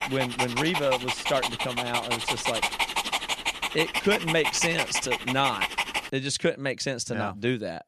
when when riva was starting to come out it was just like it couldn't make sense to not it just couldn't make sense to yeah. not do that